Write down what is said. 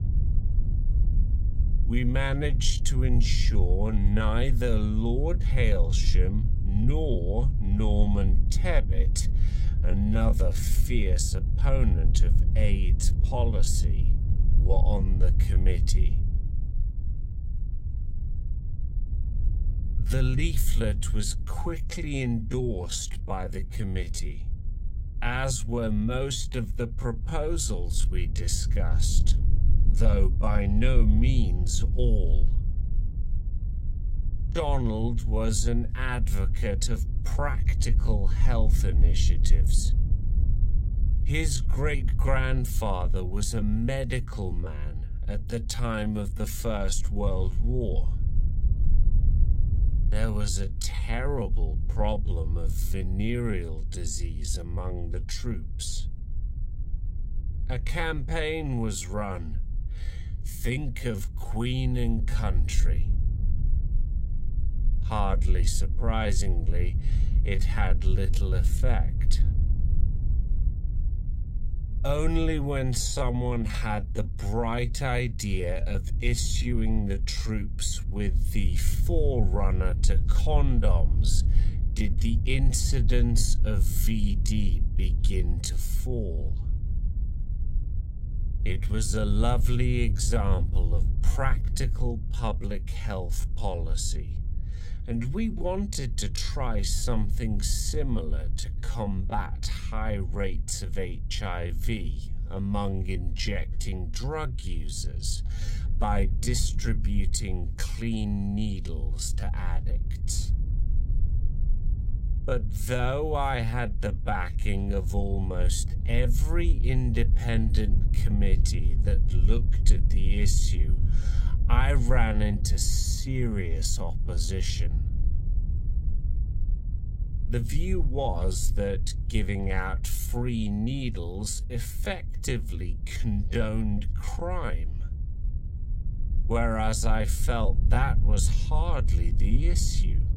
We managed to ensure neither Lord Hailsham nor Norman Tebbit, another fierce opponent of aid's policy, were on the committee. The leaflet was quickly endorsed by the committee, as were most of the proposals we discussed, though by no means all. Donald was an advocate of practical health initiatives. His great grandfather was a medical man at the time of the First World War. There was a terrible problem of venereal disease among the troops. A campaign was run Think of Queen and Country. Hardly surprisingly, it had little effect. Only when someone had the bright idea of issuing the troops with the forerunner to condoms did the incidence of VD begin to fall. It was a lovely example of practical public health policy, and we wanted to try something similar to combat high rates of HIV among injecting drug users by distributing clean needles to addicts. But though I had the backing of almost every independent committee that looked at the issue, I ran into serious opposition. The view was that giving out free needles effectively condoned crime, whereas I felt that was hardly the issue.